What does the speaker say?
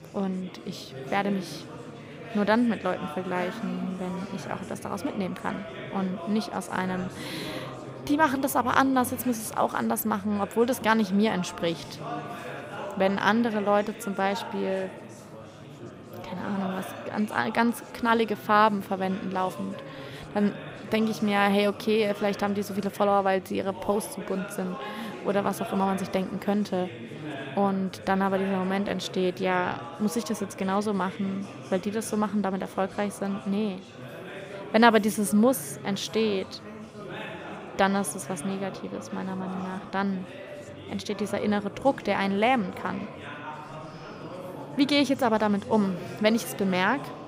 Und ich werde mich nur dann mit Leuten vergleichen, wenn ich auch etwas daraus mitnehmen kann. Und nicht aus einem, die machen das aber anders, jetzt muss ich es auch anders machen, obwohl das gar nicht mir entspricht. Wenn andere Leute zum Beispiel, keine Ahnung, was ganz, ganz knallige Farben verwenden laufend, dann denke ich mir, hey, okay, vielleicht haben die so viele Follower, weil sie ihre Posts so bunt sind oder was auch immer man sich denken könnte. Und dann aber dieser Moment entsteht, ja, muss ich das jetzt genauso machen, weil die das so machen, damit erfolgreich sind? Nee. Wenn aber dieses Muss entsteht, dann ist es was Negatives, meiner Meinung nach. Dann entsteht dieser innere Druck, der einen lähmen kann. Wie gehe ich jetzt aber damit um? Wenn ich es bemerke,